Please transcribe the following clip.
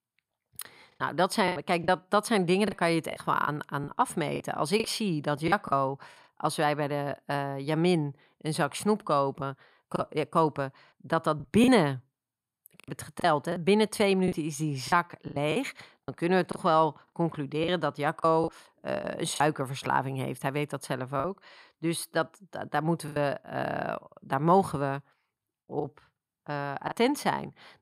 Nou, dat zijn, kijk, dat, dat zijn dingen, daar kan je het echt wel aan, aan afmeten. Als ik zie dat Jacco, als wij bij de Jamin uh, een zak snoep kopen... Ko- ja, kopen dat dat binnen... Ik heb het geteld, hè? binnen twee minuten is die zak leeg. Dan kunnen we toch wel concluderen dat Jacco uh, een suikerverslaving heeft. Hij weet dat zelf ook. Dus dat, dat, daar moeten we, uh, daar mogen we op uh, attent zijn.